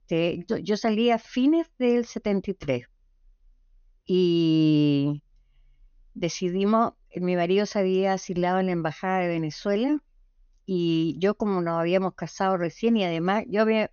yo, yo salí a fines del 73 y decidimos... Mi marido se había asilado en la embajada de Venezuela y yo como no habíamos casado recién y además yo